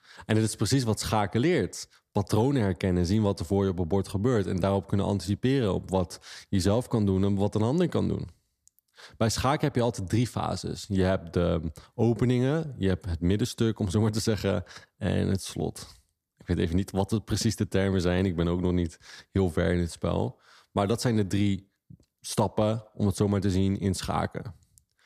En dat is precies wat schaken leert. Patronen herkennen, zien wat er voor je op het bord gebeurt. En daarop kunnen anticiperen op wat je zelf kan doen en wat een ander kan doen. Bij schaken heb je altijd drie fases: je hebt de openingen, je hebt het middenstuk, om het zo maar te zeggen. En het slot. Ik weet even niet wat het precies de termen zijn. Ik ben ook nog niet heel ver in het spel. Maar dat zijn de drie stappen, om het zo maar te zien, in schaken.